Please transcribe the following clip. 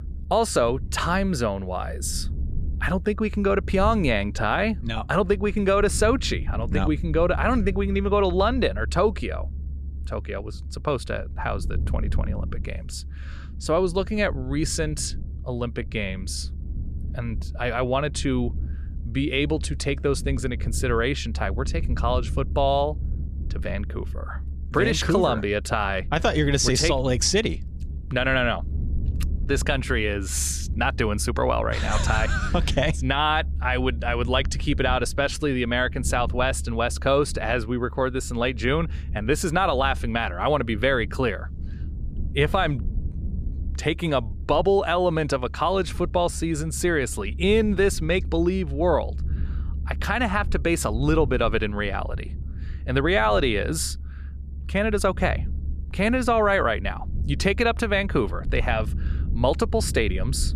Also, time zone wise, I don't think we can go to Pyongyang, Tai. No, I don't think we can go to Sochi. I don't think no. we can go to. I don't think we can even go to London or Tokyo. Tokyo was supposed to house the twenty twenty Olympic Games. So I was looking at recent. Olympic Games. And I, I wanted to be able to take those things into consideration, Ty. We're taking college football to Vancouver. Vancouver. British Columbia, Ty. I thought you were going to say take... Salt Lake City. No, no, no, no. This country is not doing super well right now, Ty. okay. It's not. I would I would like to keep it out, especially the American Southwest and West Coast, as we record this in late June. And this is not a laughing matter. I want to be very clear. If I'm Taking a bubble element of a college football season seriously in this make believe world, I kind of have to base a little bit of it in reality. And the reality is, Canada's okay. Canada's all right right now. You take it up to Vancouver, they have multiple stadiums.